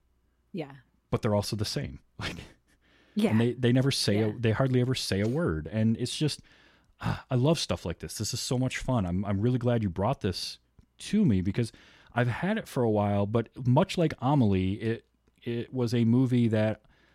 yeah. But they're also the same, like yeah. And they, they never say yeah. a, they hardly ever say a word, and it's just uh, I love stuff like this. This is so much fun. I'm I'm really glad you brought this to me because I've had it for a while. But much like Amelie, it it was a movie that